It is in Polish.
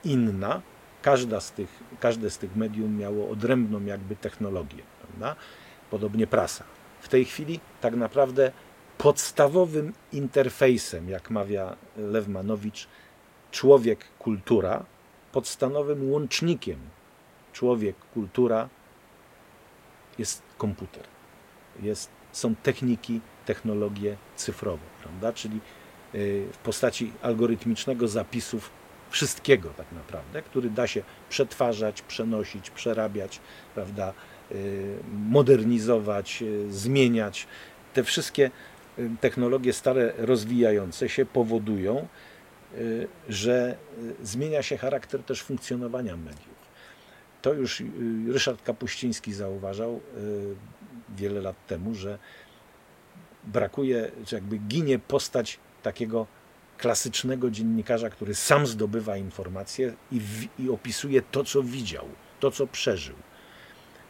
inna, każda z tych, każde z tych medium miało odrębną, jakby technologię, prawda? podobnie prasa. W tej chwili tak naprawdę. Podstawowym interfejsem, jak mawia Lewmanowicz, człowiek-kultura, podstawowym łącznikiem człowiek-kultura jest komputer. Jest, są techniki, technologie cyfrowe, prawda? Czyli w postaci algorytmicznego zapisów wszystkiego, tak naprawdę, który da się przetwarzać, przenosić, przerabiać, prawda? Modernizować, zmieniać. Te wszystkie technologie stare rozwijające się powodują, że zmienia się charakter też funkcjonowania mediów. To już Ryszard Kapuściński zauważał wiele lat temu, że brakuje, że jakby ginie postać takiego klasycznego dziennikarza, który sam zdobywa informacje i, i opisuje to, co widział, to, co przeżył.